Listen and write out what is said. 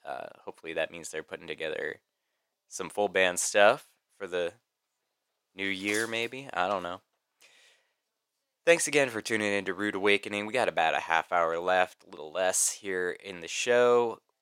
Uh, hopefully, that means they're putting together some full band stuff for the new year, maybe. I don't know. Thanks again for tuning in to Rude Awakening. We got about a half hour left, a little less here in the show.